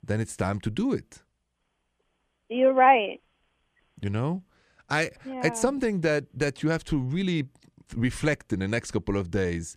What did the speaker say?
then it's time to do it you're right you know i yeah. it's something that that you have to really Reflect in the next couple of days.